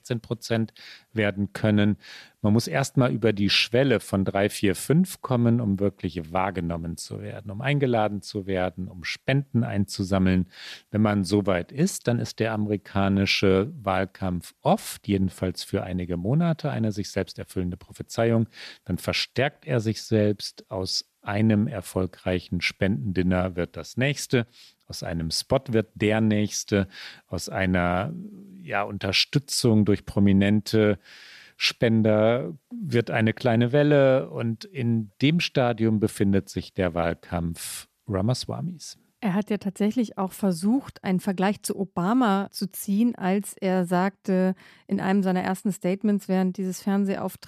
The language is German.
Prozent werden können. Man muss erst mal über die Schwelle von 3, 4, 5 kommen, um wirklich wahrgenommen zu werden, um eingeladen zu werden, um Spenden einzusammeln. Wenn man so weit ist, dann ist der amerikanische Wahlkampf oft, jedenfalls für einige Monate, eine sich selbst erfüllende Prophezeiung. Dann verstärkt er sich selbst aus einem erfolgreichen Spendendinner wird das nächste, aus einem Spot wird der nächste, aus einer ja, Unterstützung durch prominente Spender wird eine kleine Welle und in dem Stadium befindet sich der Wahlkampf Ramaswamis. Er hat ja tatsächlich auch versucht, einen Vergleich zu Obama zu ziehen, als er sagte in einem seiner ersten Statements während dieses